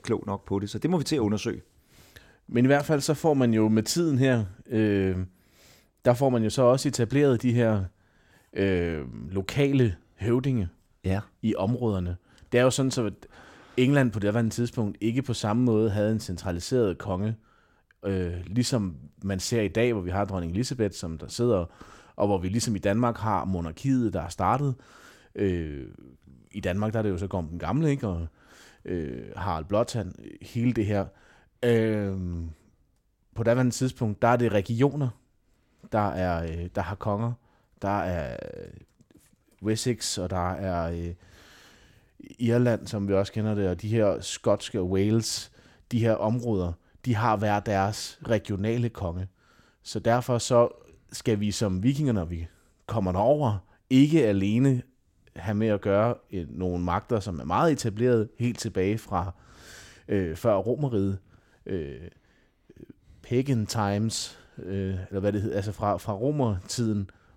klog nok på det, så det må vi til at undersøge. Men i hvert fald, så får man jo med tiden her, øh, der får man jo så også etableret de her øh, lokale Høvdinge ja, i områderne. Det er jo sådan, at så England på det tidspunkt ikke på samme måde havde en centraliseret konge. Øh, ligesom man ser i dag, hvor vi har dronning Elisabeth, som der sidder, og hvor vi ligesom i Danmark har monarkiet, der er startet. Øh, I Danmark, der er det jo så kom den gamle, ikke? Og øh, Harald Blåtand, hele det her. Øh, på det tidspunkt, der er det regioner, der, er, der har konger, der er. Wessex, og der er øh, Irland, som vi også kender det, og de her skotske og Wales, de her områder, de har været deres regionale konge. Så derfor så skal vi som vikinger, når vi kommer over, ikke alene have med at gøre øh, nogle magter, som er meget etableret helt tilbage fra øh, før romerid, øh, pagan times, øh, eller hvad det hedder, altså fra, fra romertiden,